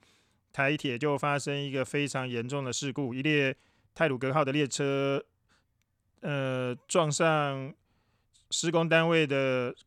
，台铁就发生一个非常严重的事故，一列泰鲁格号的列车，呃，撞上施工单位的